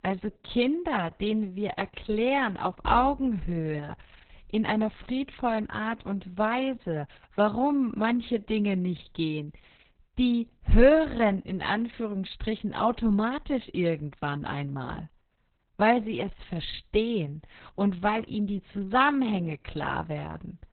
Also Kinder, denen wir erklären auf Augenhöhe, in einer friedvollen Art und Weise, warum manche Dinge nicht gehen. Die hören in Anführungsstrichen automatisch irgendwann einmal, weil sie es verstehen und weil ihnen die Zusammenhänge klar werden